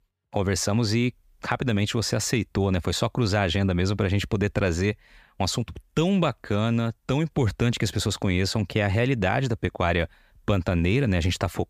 conversamos e Rapidamente você aceitou, né? Foi só cruzar a agenda mesmo para a gente poder trazer um assunto tão bacana, tão importante que as pessoas conheçam, que é a realidade da pecuária pantaneira, né? A gente está